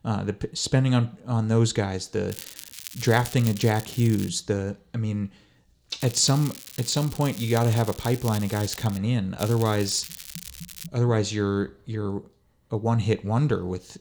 the spending on, on those guys, the drafting of Jack Hughes, the I mean, at some at some point you got to have a pipeline of guys coming in, otherwise, otherwise you're you're a one hit wonder with